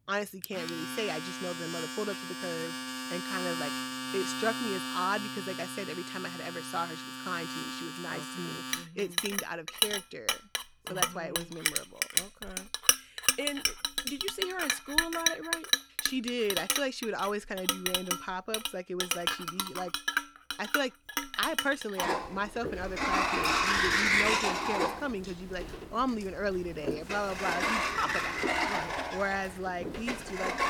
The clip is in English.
honestly can't really say I just know that mother pulled up to the curb and kind of like it struck me as odd because like I said every time I had ever saw her she was kind to me she was nice okay. to me mm-hmm. it seemed out of character so mm-hmm. that's why it was memorable okay and. Did you see her at school a lot at right? She did. I feel like she would always kind of do random pop ups. Like, it was like she'd be like, I feel like I personally, I myself and other classmates, we would, you'd know someone's parent was coming because you'd be like, oh, I'm leaving early today, or blah, blah, blah. Like, you'd talk about it. Right. Whereas, like, these two, like